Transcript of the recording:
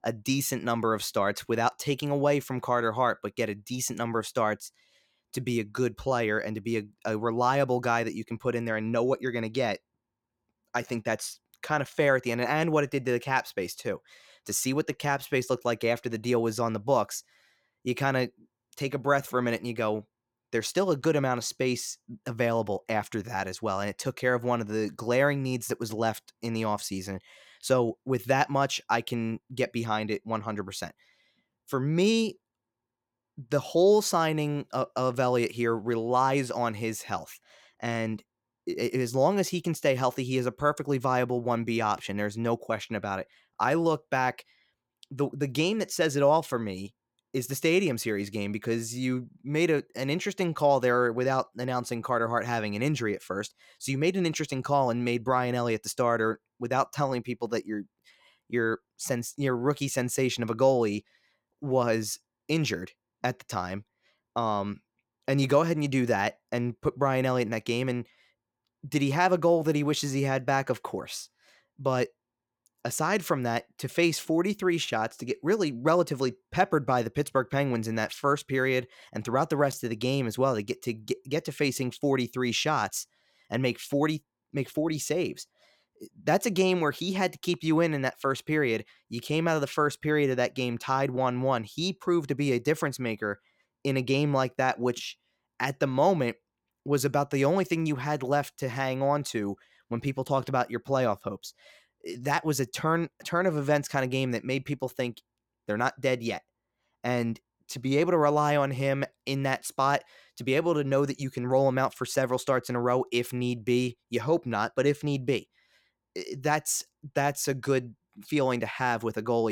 a decent number of starts without taking away from Carter Hart, but get a decent number of starts to be a good player and to be a, a reliable guy that you can put in there and know what you're going to get. I think that's kind of fair at the end, and what it did to the cap space, too. To see what the cap space looked like after the deal was on the books, you kind of take a breath for a minute and you go, there's still a good amount of space available after that as well. And it took care of one of the glaring needs that was left in the offseason. So, with that much, I can get behind it 100%. For me, the whole signing of, of Elliott here relies on his health. And it, it, as long as he can stay healthy, he is a perfectly viable 1B option. There's no question about it. I look back, the the game that says it all for me is the stadium series game because you made a, an interesting call there without announcing Carter Hart having an injury at first. So you made an interesting call and made Brian Elliott the starter without telling people that your your sense your rookie sensation of a goalie was injured at the time. Um and you go ahead and you do that and put Brian Elliott in that game and did he have a goal that he wishes he had back of course. But aside from that to face 43 shots to get really relatively peppered by the Pittsburgh Penguins in that first period and throughout the rest of the game as well to get to get, get to facing 43 shots and make 40 make 40 saves that's a game where he had to keep you in in that first period you came out of the first period of that game tied 1-1 he proved to be a difference maker in a game like that which at the moment was about the only thing you had left to hang on to when people talked about your playoff hopes that was a turn turn of events kind of game that made people think they're not dead yet. And to be able to rely on him in that spot, to be able to know that you can roll him out for several starts in a row if need be, you hope not. But if need be, that's that's a good feeling to have with a